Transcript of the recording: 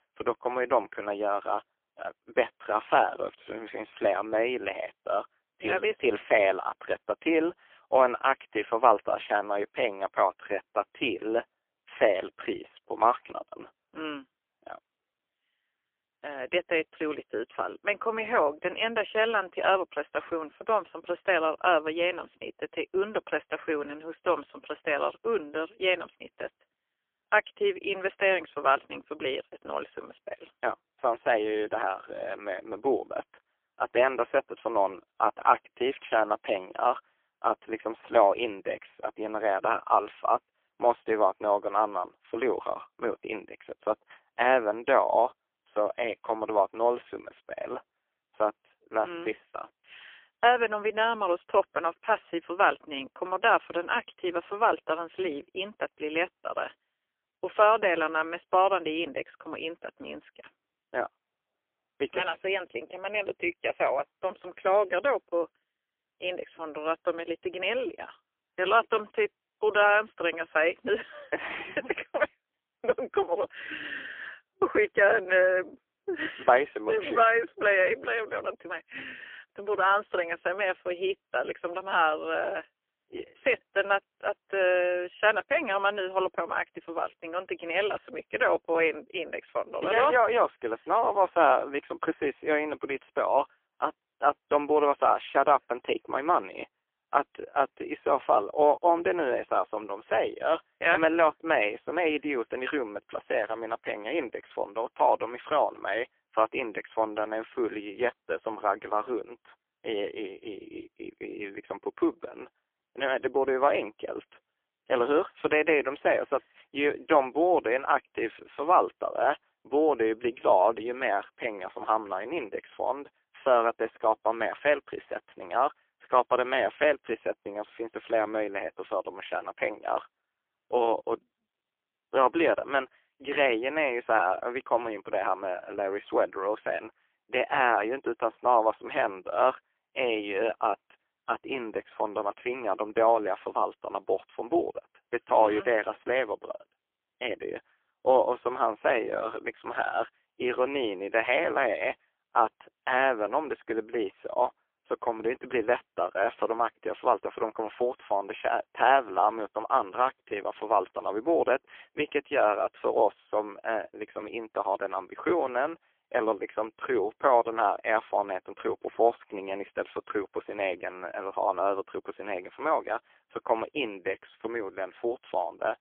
för då kommer ju de kunna göra bättre affärer, eftersom det finns fler möjligheter till, ja, till fel att rätta till. Och en aktiv förvaltare tjänar ju pengar på att rätta till fel pris på marknaden. Mm. Detta är ett troligt utfall, men kom ihåg den enda källan till överprestation för de som presterar över genomsnittet är underprestationen hos de som presterar under genomsnittet. Aktiv investeringsförvaltning förblir ett nollsummespel. Ja, så han säger ju det här med, med bordet, att det enda sättet för någon att aktivt tjäna pengar, att liksom slå index, att generera det alfat, måste ju vara att någon annan förlorar mot indexet. Så att även då så kommer det vara ett nollsummespel. Så att läs mm. sista. Även om vi närmar oss toppen av passiv förvaltning kommer därför den aktiva förvaltarens liv inte att bli lättare och fördelarna med sparande i index kommer inte att minska. Ja. Vilket... Men alltså egentligen kan man ändå tycka så att de som klagar då på indexfonder att de är lite gnälliga. Eller att de typ borde anstränga sig nu skicka en, en bajsblöja i till mig. Att de borde anstränga sig mer för att hitta liksom, de här uh, yeah. sätten att, att uh, tjäna pengar om man nu håller på med aktiv förvaltning och inte gnälla så mycket då på indexfonderna. Ja, jag, jag skulle snarare vara så här, liksom, precis jag är inne på ditt spår, att, att de borde vara så här shut up and take my money. Att, att i så fall, Och om det nu är så här som de säger, yeah. ja, Men låt mig som är idioten i rummet placera mina pengar i indexfonder och ta dem ifrån mig för att indexfonden är en full jätte som raglar runt i, i, i, i, i, liksom på puben. Det borde ju vara enkelt, eller hur? För det är det de säger. Så att ju de borde en aktiv förvaltare borde ju bli glad ju mer pengar som hamnar i en indexfond, för att det skapar mer felprissättningar. Skapar det mer felprissättningar så finns det fler möjligheter för dem att tjäna pengar. Och så ja, blir det, men grejen är ju så här, och vi kommer in på det här med Larry Swedrow sen. Det är ju inte, utan snarare vad som händer är ju att, att indexfonderna tvingar de dåliga förvaltarna bort från bordet. Det tar mm. ju deras leverbröd. är det ju. Och, och som han säger liksom här, ironin i det hela är att även om det skulle bli så så kommer det inte bli lättare för de aktiva förvaltarna, för de kommer fortfarande tävla mot de andra aktiva förvaltarna vid bordet. Vilket gör att för oss som liksom inte har den ambitionen eller liksom tror på den här erfarenheten, tror på forskningen istället för att tro på sin egen, eller ha en övertro på sin egen förmåga, så kommer index förmodligen fortfarande